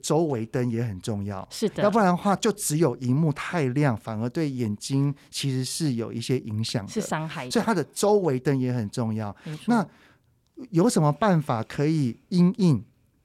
周围灯也很重要，是的。要不然的话，就只有荧幕太亮，反而对眼睛其实是有一些影响，是伤害的。所以它的周围灯也很重要沒。那有什么办法可以因应？